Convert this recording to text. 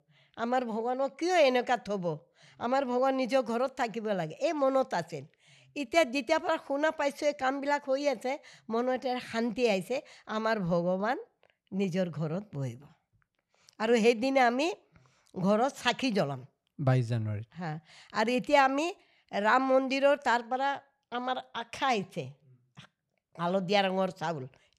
ভগবান কিয় এনেকা থব আমার ভগবান ঘৰত থাকিব লাগে এই মনত আছিল এতিয়া যেতিয়াৰ পৰা শুনা পাইছোঁ এই কামবিলাক হৈ আছে মন শান্তি আহিছে আমাৰ ভগবান নিজৰ ঘৰত বহিব আৰু সেইদিনা আমি ঘখি জলাম বাইশ জানুয়ারি হ্যাঁ আর